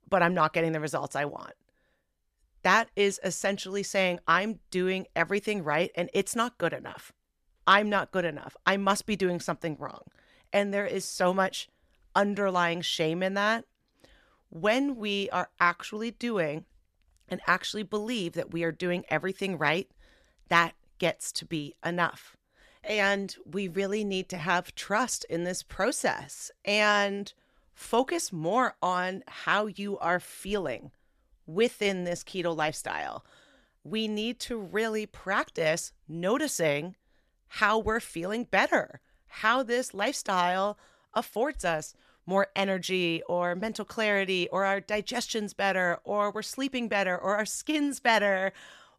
But I'm not getting the results I want. That is essentially saying, I'm doing everything right and it's not good enough. I'm not good enough. I must be doing something wrong. And there is so much underlying shame in that. When we are actually doing and actually believe that we are doing everything right, that gets to be enough. And we really need to have trust in this process. And Focus more on how you are feeling within this keto lifestyle. We need to really practice noticing how we're feeling better, how this lifestyle affords us more energy or mental clarity, or our digestion's better, or we're sleeping better, or our skin's better,